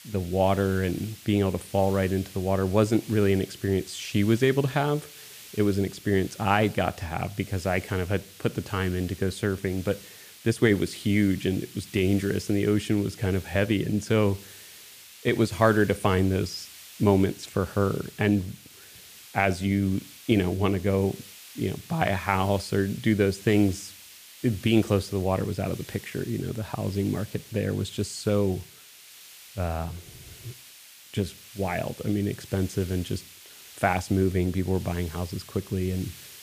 the water and being able to fall right into the water wasn't really an experience she was able to have. It was an experience I got to have because I kind of had put the time in to go surfing, but this wave was huge and it was dangerous and the ocean was kind of heavy. And so it was harder to find those moments for her. And as you, you know, want to go, you know, buy a house or do those things being close to the water was out of the picture you know the housing market there was just so uh, just wild i mean expensive and just fast moving people were buying houses quickly and